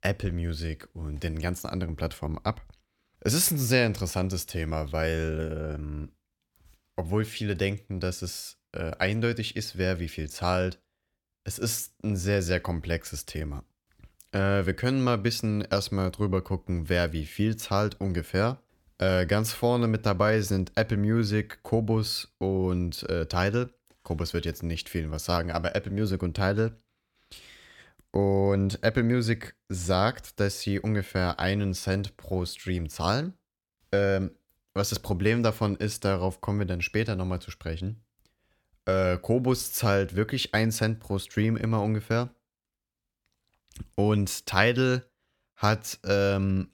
Apple Music und den ganzen anderen Plattformen ab? Es ist ein sehr interessantes Thema, weil ähm, obwohl viele denken, dass es äh, eindeutig ist, wer wie viel zahlt, es ist ein sehr, sehr komplexes Thema. Äh, wir können mal ein bisschen erstmal drüber gucken, wer wie viel zahlt ungefähr. Ganz vorne mit dabei sind Apple Music, Kobus und äh, Tidal. Kobus wird jetzt nicht viel was sagen, aber Apple Music und Tidal. Und Apple Music sagt, dass sie ungefähr einen Cent pro Stream zahlen. Ähm, was das Problem davon ist, darauf kommen wir dann später nochmal zu sprechen. Kobus äh, zahlt wirklich einen Cent pro Stream immer ungefähr. Und Tidal hat ähm,